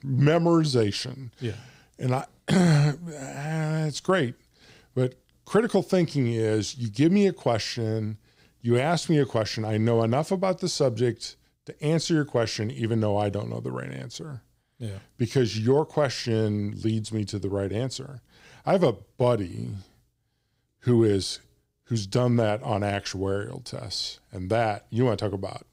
memorization yeah and I, it's great but Critical thinking is: you give me a question, you ask me a question. I know enough about the subject to answer your question, even though I don't know the right answer. Yeah, because your question leads me to the right answer. I have a buddy who is who's done that on actuarial tests, and that you want to talk about.